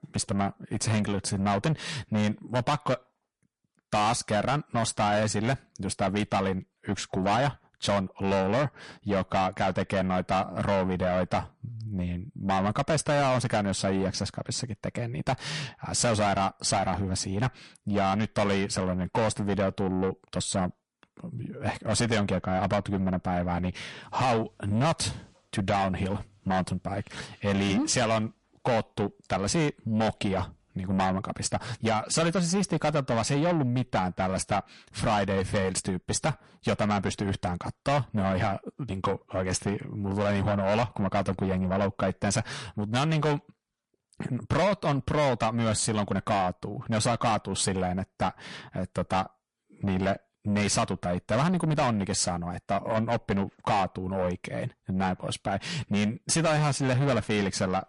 mistä mä itse henkilöitsi nautin, niin mä pakko taas kerran nostaa esille just tää Vitalin yksi kuvaaja, John Lawler, joka käy tekemään noita RAW-videoita niin ja on se käynyt jossain IXS-kapissakin tekee niitä. Se on saira, sairaan hyvä siinä. Ja nyt oli sellainen koos-video tullut tuossa, ehkä on oh, sitten jonkin aikaa, about 10 päivää, niin How Not To Downhill, mountain bike, Eli mm-hmm. siellä on koottu tällaisia mokia, niin kuin maailmankapista. Ja se oli tosi siistiä katseltavaa. Se ei ollut mitään tällaista Friday Fails-tyyppistä, jota mä en pysty yhtään kattoa. Ne on ihan niin kuin, oikeasti, mulla tulee niin huono olo, kun mä katson kun jengi valoukka Mutta ne on niinku. proot on prota myös silloin, kun ne kaatuu. Ne osaa kaatua silleen, että, että tota, niille ne ei satuta itseä. Vähän niin kuin mitä Onnikin sanoi, että on oppinut kaatuun oikein ja näin poispäin. Niin sitä on ihan sille hyvällä fiiliksellä